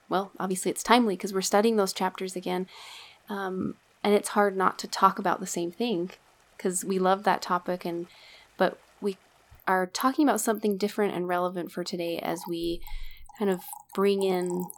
well obviously it's timely cuz we're studying those chapters again um and it's hard not to talk about the same thing cuz we love that topic and are talking about something different and relevant for today as we kind of bring in